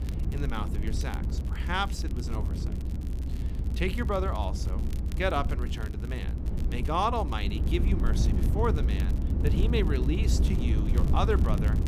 in the mouth of your sacks. Perhaps it was an oversight. Take your brother also, get up and return to the man. May God Almighty give you mercy before the man that he may release to you your other brother